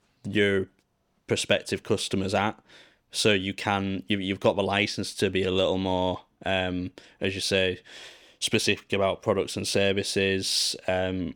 your prospective customers at, so you can you you've got the license to be a little more um as you say specific about products and services um